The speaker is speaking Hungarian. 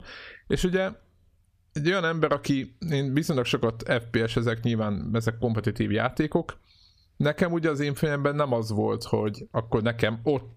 És ugye egy olyan ember, aki én viszonylag sokat FPS ezek, nyilván ezek kompetitív játékok, nekem ugye az én fejemben nem az volt, hogy akkor nekem ott